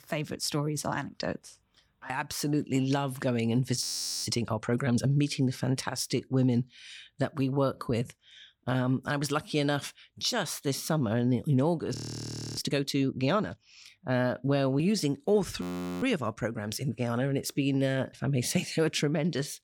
favorite stories or anecdotes. I absolutely love going and visiting our programs and meeting the fantastic women that we work with. I was lucky enough just this summer in in August to go to Guyana, uh, where we're using all three of our programs in Guyana, and it's been, if I may say, a tremendous